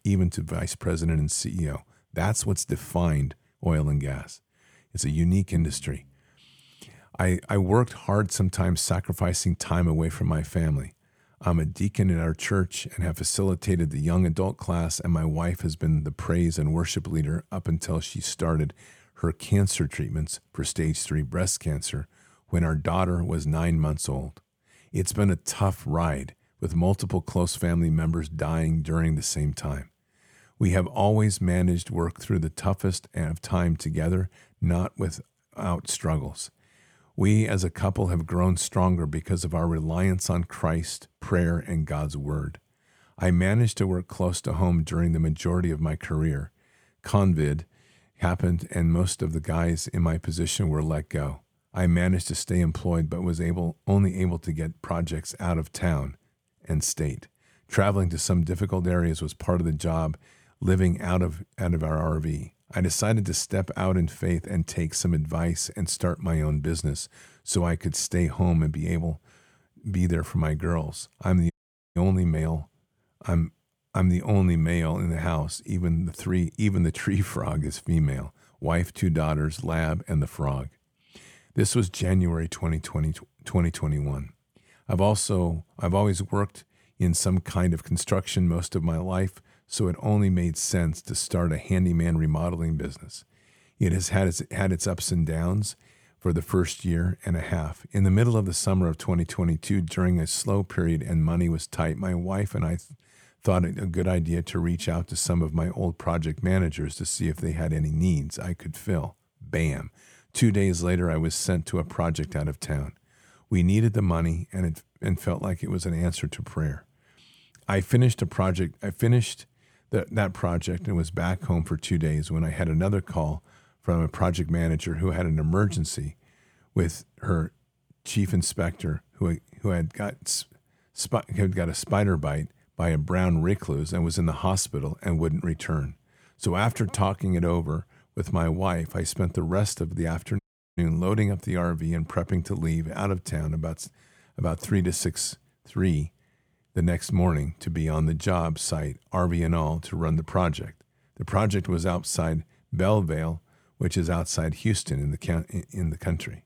even to vice president and CEO. That's what's defined oil and gas. It's a unique industry. I, I worked hard sometimes, sacrificing time away from my family. I'm a deacon in our church and have facilitated the young adult class. And my wife has been the praise and worship leader up until she started her cancer treatments for stage three breast cancer when our daughter was nine months old. It's been a tough ride. With multiple close family members dying during the same time, we have always managed work through the toughest of time together, not without struggles. We, as a couple, have grown stronger because of our reliance on Christ, prayer, and God's word. I managed to work close to home during the majority of my career. Covid happened, and most of the guys in my position were let go. I managed to stay employed, but was able only able to get projects out of town. And state traveling to some difficult areas was part of the job living out of out of our rV I decided to step out in faith and take some advice and start my own business so I could stay home and be able be there for my girls i'm the only male i'm I'm the only male in the house even the three even the tree frog is female wife two daughters lab and the frog this was january twenty twenty one i've also i've always worked in some kind of construction most of my life, so it only made sense to start a handyman remodeling business. it has had its, had its ups and downs. for the first year and a half, in the middle of the summer of 2022, during a slow period and money was tight, my wife and i th- thought it a good idea to reach out to some of my old project managers to see if they had any needs i could fill. bam. two days later, i was sent to a project out of town. we needed the money, and it and felt like it was an answer to prayer. I finished a project. I finished the, that project and was back home for two days when I had another call from a project manager who had an emergency with her chief inspector, who who had got sp- had got a spider bite by a brown recluse and was in the hospital and wouldn't return. So after talking it over with my wife, I spent the rest of the afternoon loading up the RV and prepping to leave out of town about about three to six three. The next morning to be on the job site, RV and all, to run the project. The project was outside Belleville, which is outside Houston in the in the country.